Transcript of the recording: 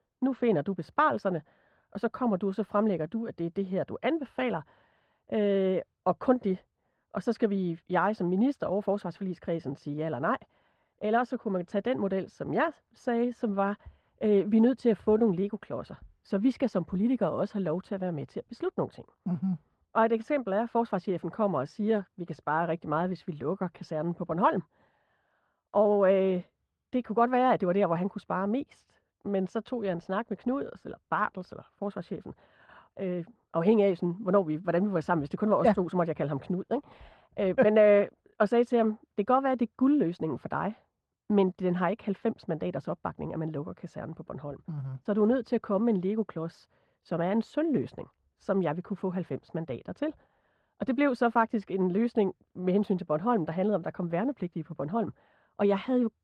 nu finder du besparelserne, og så kommer du og så fremlægger du, at det er det her, du anbefaler, øh, og kun det. Og så skal vi, jeg som minister over Forsvarsforligningskredsen, sige ja eller nej. Eller så kunne man tage den model, som jeg sagde, som var, øh, vi er nødt til at få nogle legoklodser. Så vi skal som politikere også have lov til at være med til at beslutte nogle ting. Mm-hmm. Og et eksempel er, at forsvarschefen kommer og siger, at vi kan spare rigtig meget, hvis vi lukker kasernen på Bornholm. Og øh, det kunne godt være, at det var der, hvor han kunne spare mest, men så tog jeg en snak med Knud, eller Bartels, eller forsvarschefen, øh, afhængig af, sådan hvornår vi, hvordan vi var sammen. Hvis det kun var os to, så måtte jeg kalde ham Knud. Ikke? Øh, men, øh, og sagde til ham, det kan godt være, det er guldløsningen for dig, men den har ikke 90 mandaters opbakning, at man lukker kasernen på Bornholm. Mm-hmm. Så du er nødt til at komme en lego som er en sønløsning, som jeg vil kunne få 90 mandater til. Og det blev så faktisk en løsning med hensyn til Bornholm, der handlede om, at der kom værnepligtige på Bornholm. Og jeg havde jo